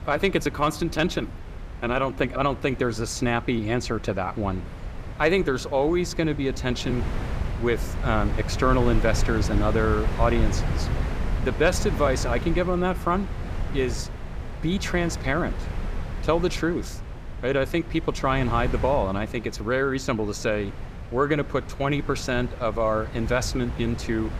i think it's a constant tension and i don't think i don't think there's a snappy answer to that one i think there's always going to be a tension with um, external investors and other audiences the best advice i can give on that front is be transparent tell the truth Right? I think people try and hide the ball. And I think it's very reasonable to say, we're going to put 20% of our investment into